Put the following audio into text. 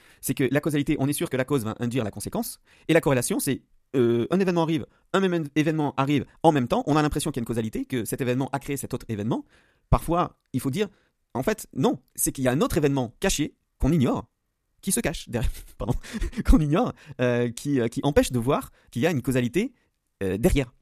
C'est que la causalité, on est sûr que la cause va induire la conséquence. Et la corrélation, c'est euh, un événement arrive, un même événement arrive en même temps. On a l'impression qu'il y a une causalité, que cet événement a créé cet autre événement. Parfois, il faut dire, en fait, non, c'est qu'il y a un autre événement caché qu'on ignore, qui se cache derrière. Pardon, qu'on ignore, euh, qui, euh, qui empêche de voir qu'il y a une causalité euh, derrière.